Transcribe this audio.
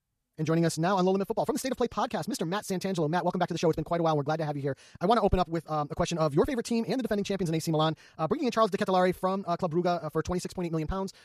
and joining us now on Low Limit Football from the State of Play Podcast, Mr. Matt Santangelo. Matt, welcome back to the show. It's been quite a while, and we're glad to have you here. I want to open up with um, a question of your favorite team and the defending champions in AC Milan. Uh, bringing in Charles De Quetellari from uh, Club Brugge uh, for twenty six point eight million pounds.